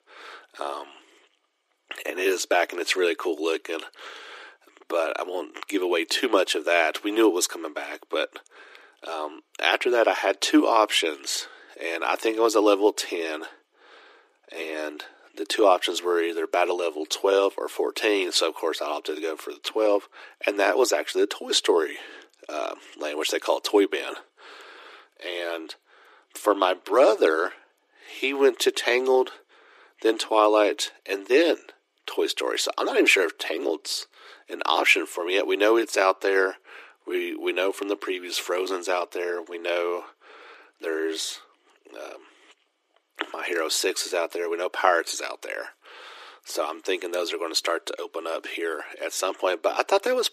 um, and it is back and it's really cool looking but i won't give away too much of that we knew it was coming back but um, after that i had two options and I think it was a level ten. And the two options were either battle level twelve or fourteen. So of course I opted to go for the twelve. And that was actually the Toy Story um uh, language they call Toy Band. And for my brother, he went to Tangled, then Twilight, and then Toy Story. So I'm not even sure if Tangled's an option for me yet. We know it's out there. We we know from the previous Frozen's out there. We know there's um, My hero six is out there. We know pirates is out there, so I'm thinking those are going to start to open up here at some point. But I thought that was